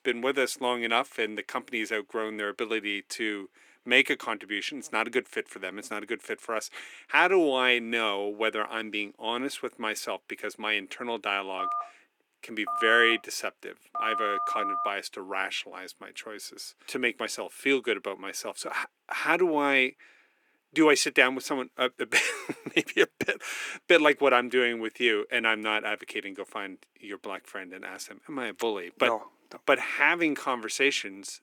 been with us long enough and the company's outgrown their ability to make a contribution it's not a good fit for them it's not a good fit for us how do I know whether I'm being honest with myself because my internal dialogue can be very deceptive. I have a cognitive bias to rationalize my choices to make myself feel good about myself. So h- how do I do I sit down with someone a, a bit maybe a bit bit like what I'm doing with you and I'm not advocating go find your black friend and ask him, am I a bully? But no, but having conversations